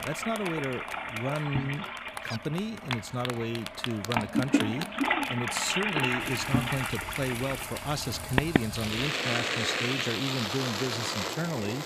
That's not a way to run a company, and it's not a way to run a country. And it certainly is not going to play well for us as Canadians on the international stage or even doing business internally